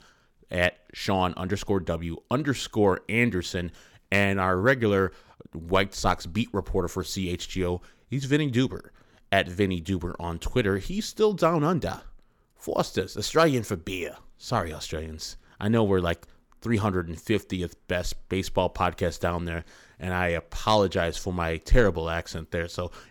at Sean underscore W underscore Anderson, and our regular White Sox beat reporter for CHGO, he's Vinny Duber at Vinny Duber on Twitter. He's still down under. Fosters, Australian for beer. Sorry, Australians. I know we're like 350th best baseball podcast down there. And I apologize for my terrible accent there. So